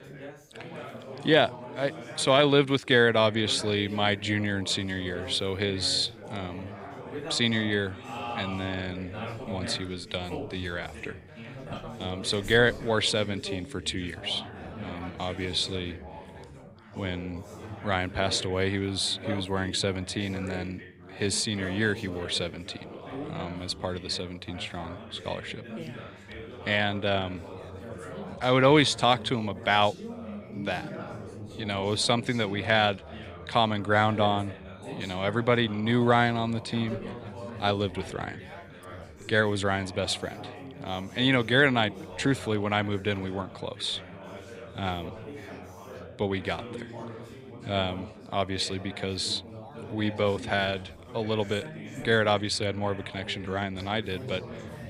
yeah. So I lived with Garrett, obviously my junior and senior year. So his um, senior year, and then once he was done, the year after. Um, so Garrett wore seventeen for two years. Mm-hmm. Um, mm-hmm. Obviously, when Ryan passed away, he was he was wearing seventeen, and then his senior year he wore seventeen right. um, as part of the seventeen strong scholarship. Yeah, and um, I would always talk to him about that you know, it was something that we had common ground on, you know, everybody knew Ryan on the team. I lived with Ryan. Right. Garrett was Ryan's best friend. Um, and you know, Garrett and I, truthfully, when I moved in, we weren't close. Um, but we got there. Um, obviously because we both had a little bit, Garrett obviously had more of a connection to Ryan than I did, but